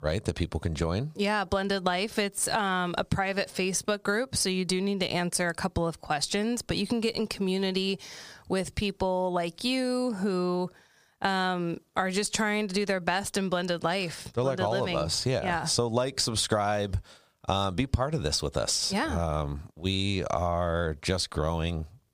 Right, that people can join. Yeah, Blended Life. It's um, a private Facebook group, so you do need to answer a couple of questions, but you can get in community with people like you who um, are just trying to do their best in Blended Life. They're blended like all living. of us. Yeah. yeah. So, like, subscribe, uh, be part of this with us. Yeah. Um, we are just growing